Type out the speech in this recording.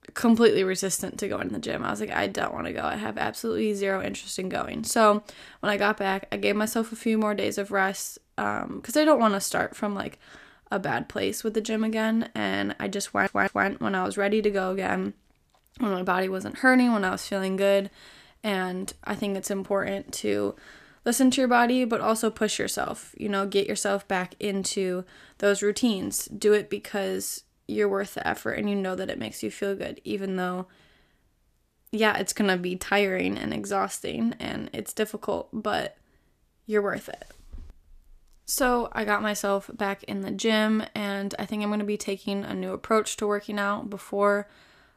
Completely resistant to going to the gym. I was like, I don't want to go. I have absolutely zero interest in going. So when I got back, I gave myself a few more days of rest because um, I don't want to start from like a bad place with the gym again. And I just went when I was ready to go again, when my body wasn't hurting, when I was feeling good. And I think it's important to listen to your body, but also push yourself, you know, get yourself back into those routines. Do it because. You're worth the effort, and you know that it makes you feel good, even though, yeah, it's gonna be tiring and exhausting and it's difficult, but you're worth it. So, I got myself back in the gym, and I think I'm gonna be taking a new approach to working out. Before